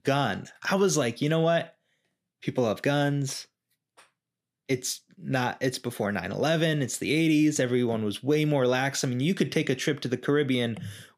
gun. I was like, you know what? People have guns. It's not it's before 9-11, it's the 80s, everyone was way more lax. I mean, you could take a trip to the Caribbean